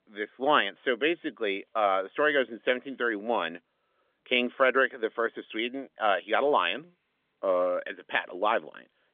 this lion. So basically, uh, the story goes in 1731, King Frederick the First of Sweden, uh, he got a lion uh, as a pet, a live lion.